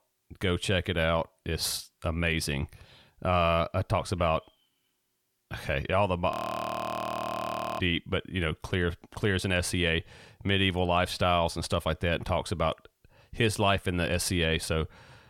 Go check it out. It's amazing. Uh, it talks about. Okay, all the deep, but you know, clears clears an SCA medieval lifestyles and stuff like that, and talks about his life in the SCA. So,